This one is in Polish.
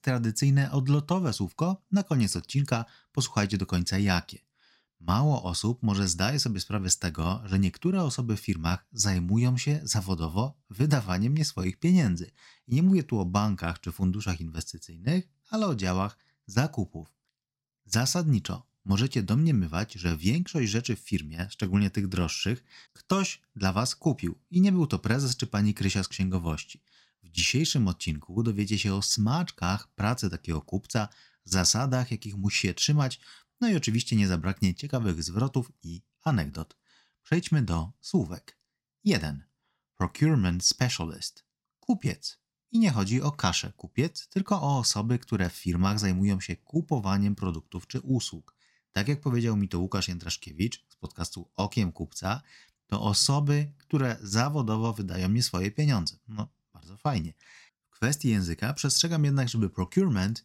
tradycyjne odlotowe słówko na koniec odcinka. Posłuchajcie do końca jakie. Mało osób może zdaje sobie sprawę z tego, że niektóre osoby w firmach zajmują się zawodowo wydawaniem nie swoich pieniędzy. I nie mówię tu o bankach czy funduszach inwestycyjnych, ale o działach zakupów. Zasadniczo możecie domniemywać, że większość rzeczy w firmie, szczególnie tych droższych, ktoś dla was kupił. I nie był to prezes czy pani krysia z księgowości. W dzisiejszym odcinku dowiecie się o smaczkach pracy takiego kupca, zasadach, jakich musi się trzymać. No, i oczywiście nie zabraknie ciekawych zwrotów i anegdot. Przejdźmy do słówek. 1. Procurement Specialist. Kupiec. I nie chodzi o kaszę kupiec, tylko o osoby, które w firmach zajmują się kupowaniem produktów czy usług. Tak jak powiedział mi to Łukasz Jędraszkiewicz z podcastu Okiem Kupca, to osoby, które zawodowo wydają mnie swoje pieniądze. No, bardzo fajnie. W kwestii języka przestrzegam jednak, żeby Procurement